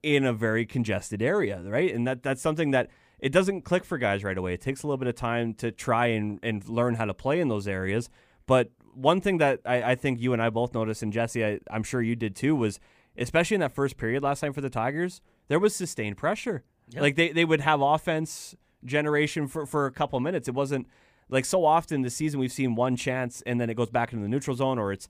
in a very congested area, right? And that that's something that it doesn't click for guys right away. It takes a little bit of time to try and, and learn how to play in those areas. But one thing that I, I think you and I both noticed, and Jesse, I, I'm sure you did too, was especially in that first period last time for the Tigers, there was sustained pressure. Yep. Like they, they would have offense generation for, for a couple of minutes. It wasn't like so often this season we've seen one chance and then it goes back into the neutral zone or it's